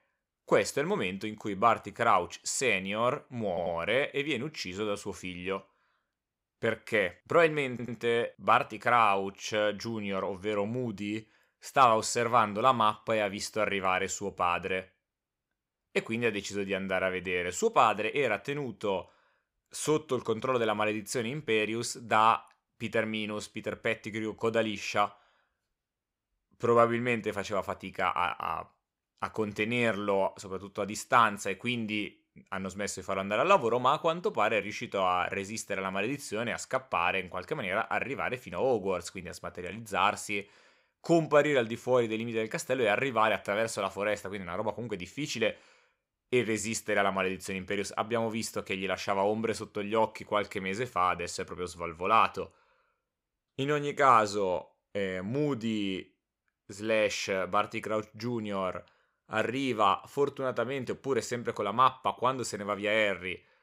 questo è il momento in cui Barty Crouch Senior muore e viene ucciso da suo figlio. Perché? Probabilmente Barty Crouch Jr., ovvero Moody, stava osservando la mappa e ha visto arrivare suo padre e quindi ha deciso di andare a vedere. Suo padre era tenuto sotto il controllo della maledizione Imperius da Peter Minus, Peter Pettigrew, coda Probabilmente faceva fatica a, a, a contenerlo, soprattutto a distanza e quindi. Hanno smesso di farlo andare al lavoro, ma a quanto pare è riuscito a resistere alla maledizione, a scappare in qualche maniera, arrivare fino a Hogwarts, quindi a smaterializzarsi, comparire al di fuori dei limiti del castello e arrivare attraverso la foresta, quindi una roba comunque difficile. E resistere alla maledizione. Imperius abbiamo visto che gli lasciava ombre sotto gli occhi qualche mese fa, adesso è proprio svalvolato. In ogni caso, eh, Moody slash Barty Crouch Jr. Arriva fortunatamente oppure sempre con la mappa quando se ne va via Harry.